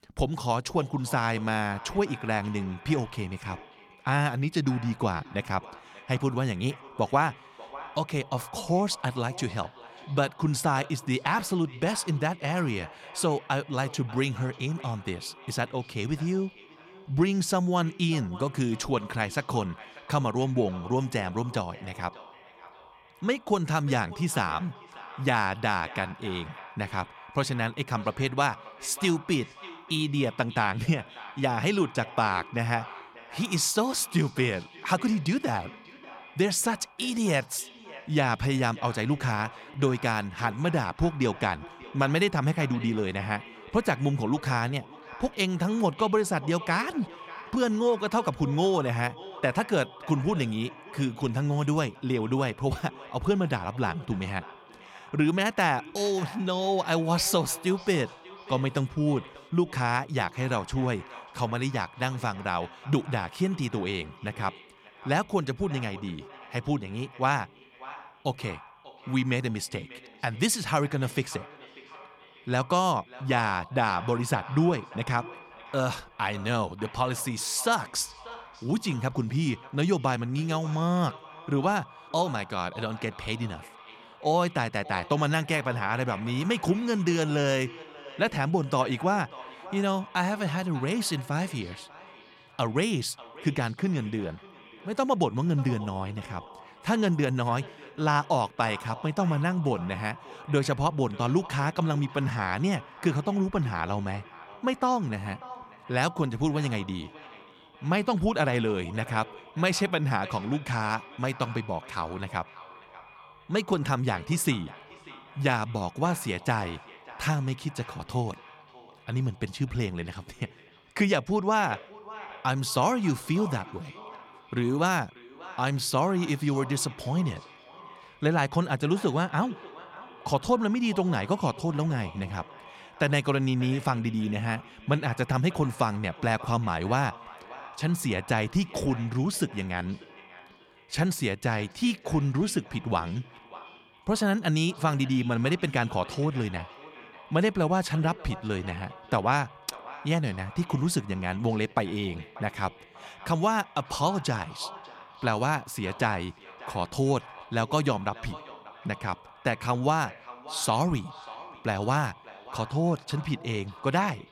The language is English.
ผมขอชวนคุณทายมาช่วยอีกแรงหนึ่งพี่โอเคไหมครับอ่าอันนี้จะดูดีกว่านะครับให้พูดว่าอย่างนี้บอกว่าโอเค f course I'd like to help But คุณทรายอ t สเดอ s o ลู t e บส s นด n that a okay r โซอ o i ไลค์ e to b บริงเ e ออ n นออน i s i อ t ส a t o k โอเค t h you? b บริงซัมวันอินก็คือชวนใครสักคนเข้ามาร่วมวงร่วมแจมร่วมจอยนะครับไม่ควรทำอย่างที่สามอย่าด่ากันเองนะครับเพราะฉะนั้นไอ้คำประเภทว่า stupid idiot ต่างๆเนี่ยอย่าให้หลุดจากปากนะฮะ he is so stupid how could he do that t h e y r e such idiots อย่าพยายามเอาใจลูกค้าโดยการหันมาด่าพวกเดียวกันมันไม่ได้ทำให้ใครดูดีเลยนะฮะเพราะจากมุมของลูกค้าเนี่ยพวกเองทั้งหมดก็บริษัทเดียวกันเพื่อนโง่ก็เท่ากับคุณโง่นะฮะแต่ถ้าเกิดคุณพูดอย่างนี้คือคุณทั้งโง่ด้วยเลวด้วยเพราะว่าเอาเพื่อนมาด่ารับหลังถูกไหมฮะหรือแม้แต่ oh no I was so stupid ก็ไม่ต้องพูดลูกค้าอยากให้เราช่วยเขามาได้อยากดังฟังเราดุด่าเคี่ยนตีตัวเองนะครับแล้วควรจะพูดยังไงดีให้พูดอย่างนี้ว่า okay we made a mistake and this is how we r e gonna fix it แล้วก็อย่าด่าบริษัทด้วยนะครับ uh I know the policy sucks โอจริงครับคุณพี่นโยบายมันงี้เง่ามากหรือว่า oh my god I don't get paid enough โอ้ยตายตายตายตา้องมานั่งแก้กปัญหาอะไรแบบนี้ไม่คุ้มเงินเดือนเลยและแถมบ่นต่ออีกว่า you know I haven't had a raise in five years a raise คือการขึ้นเงินเดือนไม่ต้องมาบ่นว่าเงินเดือนน้อยนะครับถ้าเงินเดือนน้อยลาออกไปครับไม่ต้องมานั่งบ่นนะฮะโดยเฉพาะบ่นตอนลูกค้ากําลังมีปัญหาเนี่ยคือเขาต้องรู้ปัญหาเราไหมไม่ต้องนะฮะแล้วควรจะพูดว่ายังไงดีไม่ต้องพูดอะไรเลยนะครับไม่ใช่ปัญหาของลูกค้าไม่ต้องไปบอกเขานะครับไม่ควรทำอย่างที่สี่อย่าบอกว่าเสียใจถ้าไม่คิดจะขอโทษอันนี้เหมือนเป็นชื่อเพลงเลยนะครับเนี่ยคืออย่าพูดว่า I'm sorry you feel that way หรือว่า I'm sorry if you were disappointed หลายๆคนอาจจะรู้สึกว่าอา้าขอโทษมันไม่ดีตรงไหนก็ขอโทษแล้วไงนะครับแต่ในกรณีนี้ฟังดีๆนะฮะมันอาจจะทำให้คนฟังเนี่ยแปลความหมายว่าฉันเสียใจที่คุณรู้สึกอย่างนั้นฉันเสียใจที่คุณรู้สึกผิดหวังเพราะฉะนั้นอันนี้ฟังดีๆมันไม่ได้เป็นการขอโทษเลยนะไม่ได้แปลว่าฉันรับผิดเลยนะฮะแต่ว่าแย่หน่อยนะที่คุณรู้สึกอย่าง,งานั้นวงเล็บไปเองนะครับคาว่า apologize แปลว่าเสียใจขอโทษแล้วก็ยอมรับผิดนะครับแต่คาําว่า sorry แปลว่าขอโทษฉันผิดเองก็ได